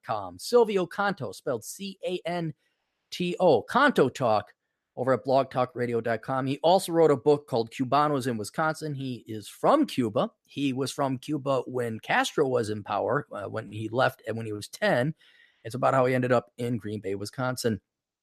silvio canto spelled c-a-n-t-o canto talk over at blogtalkradio.com. He also wrote a book called Cubanos in Wisconsin. He is from Cuba. He was from Cuba when Castro was in power, uh, when he left and when he was 10. It's about how he ended up in Green Bay, Wisconsin.